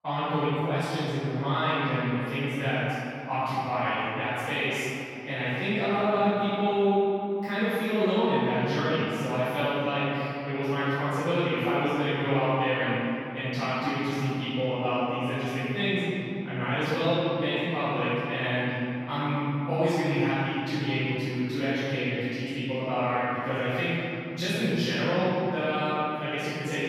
ongoing questions in your mind and things that occupy that space. And I think a lot of other people kind of feel alone in that journey so i felt like it was my responsibility if i was going to go out there and and talk to interesting people about these interesting things i might as well make it public and i'm um, always really happy to be able to to educate and to teach people about art because i think just in general the i guess you could say